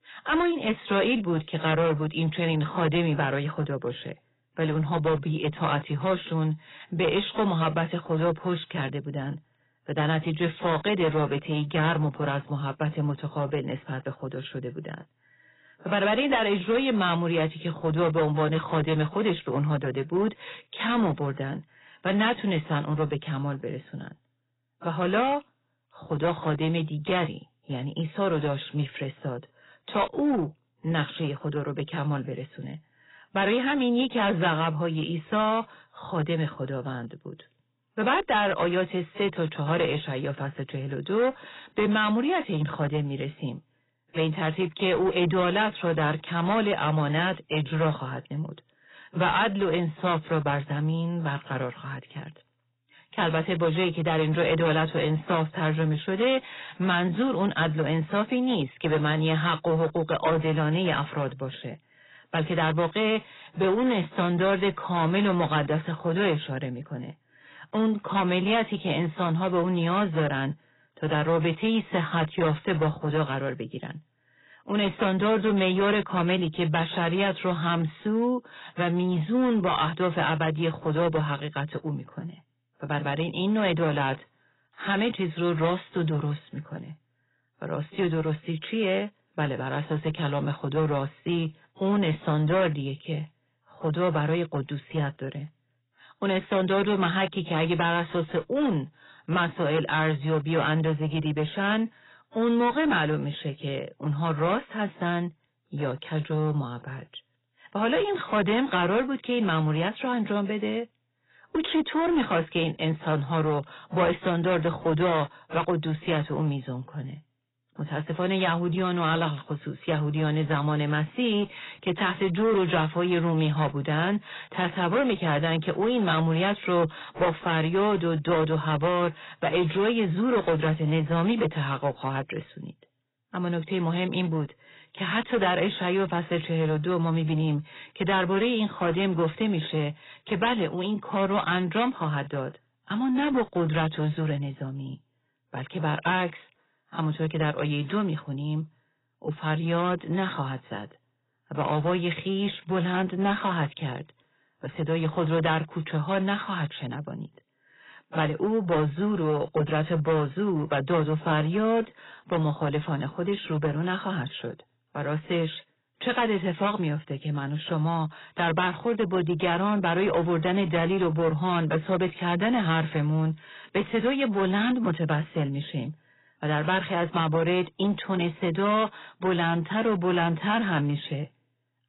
اما این اسرائیل بود که قرار بود این چنین خادمی برای خدا باشه ولی اونها با بی هاشون به عشق و محبت خدا پشت کرده بودند و در نتیجه فاقد رابطه گرم و پر از محبت متقابل نسبت به خدا شده بودند. و بنابراین در اجرای معمولیتی که خدا به عنوان خادم خودش به آنها داده بود، کم آوردن و نتونستن اون رو به کمال برسونن. و حالا خدا خادم دیگری یعنی ایسا رو داشت میفرستاد تا او نقشه خدا رو به کمال برسونه. برای همین یکی از لقب‌های عیسی خادم خداوند بود. و بعد در آیات 3 تا 4 اشعیا فصل 42 به مأموریت این خادم می رسیم. به این ترتیب که او ادالت را در کمال امانت اجرا خواهد نمود و عدل و انصاف را بر زمین برقرار خواهد کرد. که البته واجهی که در اینجا عدالت و انصاف ترجمه شده منظور اون عدل و انصافی نیست که به معنی حق و حقوق عادلانه افراد باشه بلکه در واقع به اون استاندارد کامل و مقدس خدا اشاره میکنه اون کاملیتی که انسانها به اون نیاز دارن تا در رابطه ای صحت یافته با خدا قرار بگیرن. اون استاندارد و میار کاملی که بشریت رو همسو و میزون با اهداف ابدی خدا با حقیقت او میکنه. و بر, بر این نوع دالت همه چیز رو راست و درست میکنه. و راستی و درستی چیه؟ بله بر اساس کلام خدا راستی اون استانداردیه که خدا برای قدوسیت داره. اون استاندارد و محکی که اگه بر اساس اون مسائل ارزیابی و بیو اندازه گیری بشن، اون موقع معلوم میشه که اونها راست هستن یا کج و معبد. و حالا این خادم قرار بود که این مأموریت رو انجام بده؟ او چطور میخواست که این انسانها رو با استاندارد خدا و قدوسیت او میزون کنه؟ متاسفان یهودیان و علال خصوص یهودیان زمان مسیح که تحت جور و جفای رومی ها بودن تصور میکردند که او این معمولیت رو با فریاد و داد و هوار و اجرای زور و قدرت نظامی به تحقق خواهد رسونید. اما نکته مهم این بود که حتی در اشعیا فصل 42 ما میبینیم که درباره این خادم گفته میشه که بله او این کار رو انجام خواهد داد اما نه با قدرت و زور نظامی بلکه برعکس همونطور که در آیه دو میخونیم، او فریاد نخواهد زد و به آوای خیش بلند نخواهد کرد و صدای خود را در کوچه ها نخواهد شنوانید. بله او با زور و قدرت بازو و داد و فریاد با مخالفان خودش روبرو نخواهد شد و راستش چقدر اتفاق میافته که من و شما در برخورد با دیگران برای آوردن دلیل و برهان و ثابت کردن حرفمون به صدای بلند متوسل میشیم و در برخی از موارد این تون صدا بلندتر و بلندتر هم میشه.